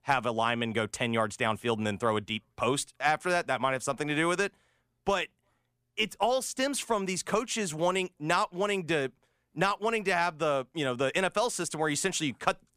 have a lineman go ten yards downfield and then throw a deep post after that. That might have something to do with it, but it all stems from these coaches wanting not wanting to not wanting to have the you know the nfl system where you essentially cut